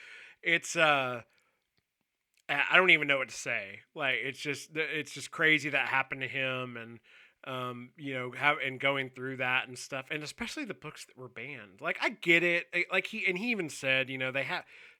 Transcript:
it's. uh I don't even know what to say. Like it's just it's just crazy that happened to him and. Um, you know, how, and going through that and stuff, and especially the books that were banned. Like, I get it. Like, he and he even said, you know, they have